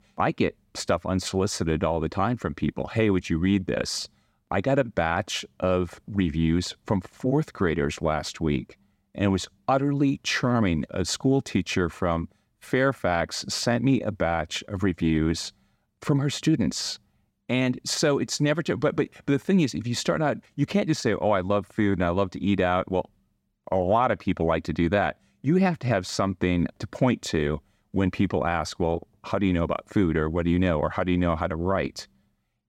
I get stuff unsolicited all the time from people. Hey, would you read this? I got a batch of reviews from fourth graders last week and it was utterly charming a school teacher from Fairfax sent me a batch of reviews from her students and so it's never to but, but but the thing is if you start out you can't just say oh i love food and i love to eat out well a lot of people like to do that you have to have something to point to when people ask well how do you know about food or what do you know or how do you know how to write